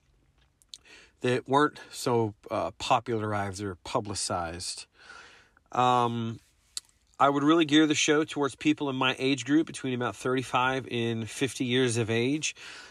that weren't so uh, popularized or publicized? Um, I would really gear the show towards people in my age group between about 35 and 50 years of age.